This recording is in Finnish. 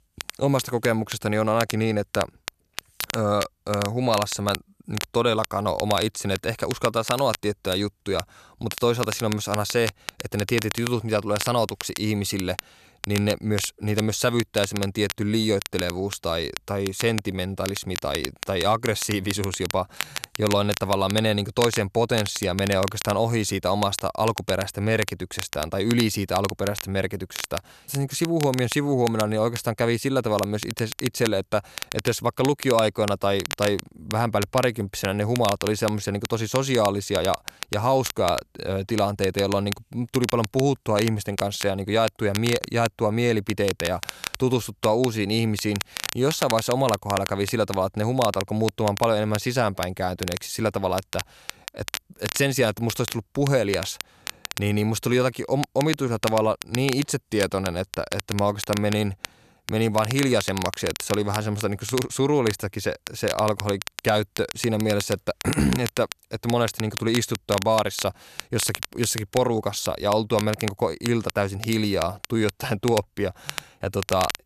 omasta kokemuksesta, niin on ainakin niin, että öö, öö, humalassa mä niin todellakaan oma itseni, että ehkä uskaltaa sanoa tiettyjä juttuja, mutta toisaalta siinä on myös aina se, että ne tietyt jutut, mitä tulee sanotuksi ihmisille, niin ne myös, niitä myös sävyttää tietty liioittelevuus tai, tai sentimentalismi tai, tai aggressiivisuus jopa, jolloin ne tavallaan menee niin toiseen potenssiin ja menee oikeastaan ohi siitä omasta alkuperäisestä merkityksestään tai yli siitä alkuperäisestä merkityksestä. Se niin sivuhuomio niin oikeastaan kävi sillä tavalla myös itse, itselle, että, että jos vaikka lukioaikoina tai, tai vähän päälle parikymppisenä ne humalat oli semmoisia niin tosi sosiaalisia ja, ja hauskoja tilanteita, jolloin niin tuli paljon puhuttua ihmisten kanssa ja niin jaettuja miehiä mielipiteitä ja tutustuttua uusiin ihmisiin, jossa niin jossain vaiheessa omalla kohdalla kävi sillä tavalla, että ne humaat alkoi muuttumaan paljon enemmän sisäänpäin kääntyneeksi sillä tavalla, että, että, että sen sijaan, että musta olisi tullut puhelias, niin, niin musta tuli jotakin omituisella tavalla niin itsetietoinen, että, että mä oikeastaan menin Menin vaan hiljaisemmaksi, että se oli vähän semmoista niin sur, surullistakin se, se käyttö siinä mielessä, että, että, että monesti niin tuli istuttua baarissa jossakin, jossakin porukassa ja oltua melkein koko ilta täysin hiljaa tuijottaen tuoppia. Ja, tota,